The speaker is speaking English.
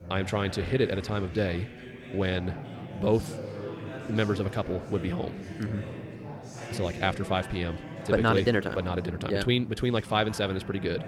I am trying to hit it at a time of day when both members of a couple would be home. Mm -hmm. So, like after five p.m. typically, but not at dinner time. But not at dinner time. Between between like five and seven is pretty good.